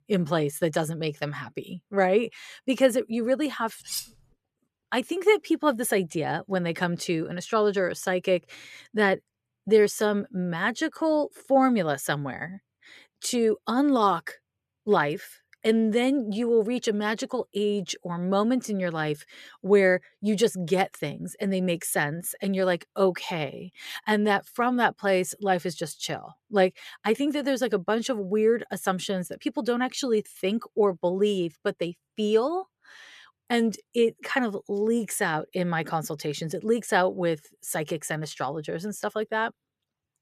in place that doesn't make them happy, right? Because it, you really have, I think that people have this idea when they come to an astrologer or a psychic that there's some magical formula somewhere to unlock life and then you will reach a magical age or moment in your life where you just get things and they make sense and you're like okay and that from that place life is just chill like i think that there's like a bunch of weird assumptions that people don't actually think or believe but they feel and it kind of leaks out in my consultations it leaks out with psychics and astrologers and stuff like that